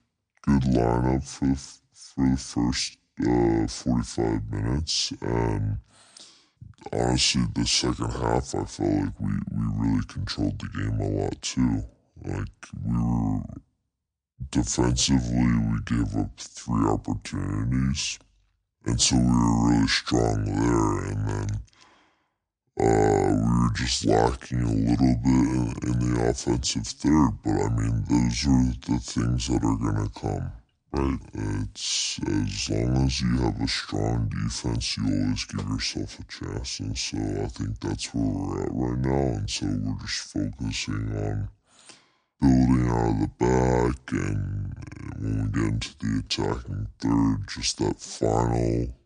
good lineup for the, for the first uh 45 minutes, and honestly, the second half, I felt like we we really controlled the game a lot too. Like we were defensively we gave up three opportunities and so we were really strong there and then uh, we were just lacking a little bit in, in the offensive third but i mean those are the things that are going to come right it's as long as you have a strong defense you always give yourself a chance and so i think that's where we're at right now and so we're just focusing on building out of the back and when we get into the attacking third just that final